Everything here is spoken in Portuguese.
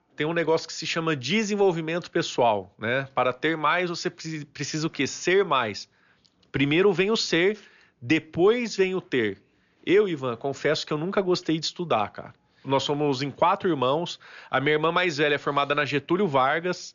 tem um negócio que se chama desenvolvimento pessoal, né? Para ter mais, você precisa, precisa o quê? Ser mais? Primeiro vem o ser, depois vem o ter. Eu, Ivan, confesso que eu nunca gostei de estudar, cara. Nós somos em quatro irmãos. A minha irmã mais velha é formada na Getúlio Vargas.